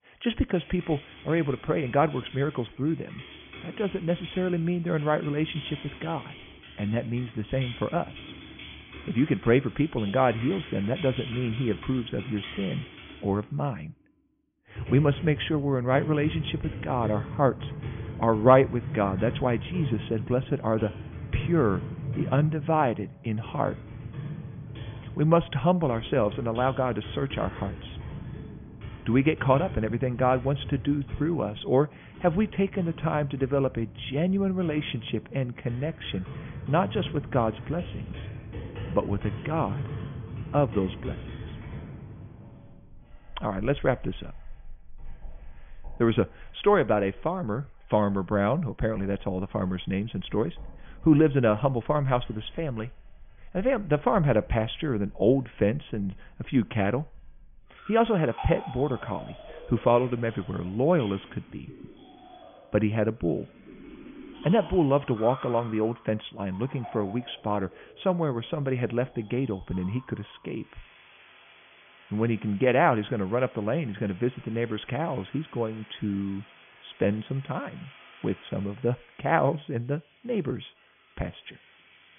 just because people are able to pray and god works miracles through them that doesn't necessarily mean they're in right relationship with god. And that means the same for us. If you can pray for people and God heals them, that doesn't mean He approves of your sin or of mine. We must make sure we're in right relationship with God. Our hearts are right with God. That's why Jesus said, Blessed are the pure, the undivided in heart. We must humble ourselves and allow God to search our hearts. Do we get caught up in everything God wants to do through us? Or have we taken the time to develop a genuine relationship and connection, not just with God's blessings, but with a God of those blessings? All right, let's wrap this up. There was a story about a farmer, Farmer Brown, who apparently that's all the farmer's names and stories, who lives in a humble farmhouse with his family. And the farm had a pasture and an old fence and a few cattle. He also had a pet border collie who followed him everywhere, loyal as could be. But he had a bull. And that bull loved to walk along the old fence line looking for a weak spot or somewhere where somebody had left the gate open and he could escape. And when he can get out, he's going to run up the lane. He's going to visit the neighbor's cows. He's going to spend some time with some of the cows in the neighbor's pasture.